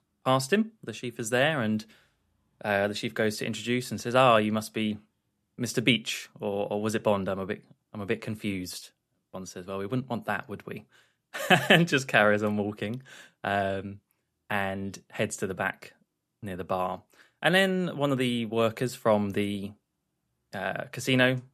past him the sheaf is there and the uh, chief goes to introduce and says ah oh, you must be Mr. Beach, or, or was it Bond? I'm a bit, I'm a bit confused. Bond says, "Well, we wouldn't want that, would we?" and just carries on walking, um, and heads to the back near the bar. And then one of the workers from the uh, casino